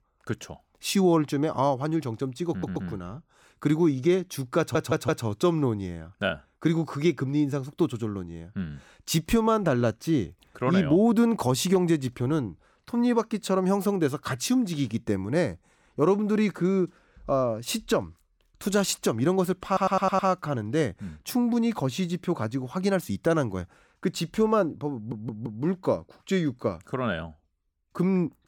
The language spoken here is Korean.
그렇죠. 10월쯤에 아 환율정점 찍었구나 음. 그리고 이게 주가저점론이에요 네. 그리고 그게 금리인상속도조절론이에요 음. 지표만 달랐지 그러네요. 이 모든 거시경제지표는 톱니바퀴처럼 형성돼서 같이 움직이기 때문에 여러분들이 그 시점 투자시점 이런 것을 파악하는데 음. 충분히 거시지표 가지고 확인할 수 있다는 거예요 그 지표만, 물가, 국제유가. 그러네요. 금,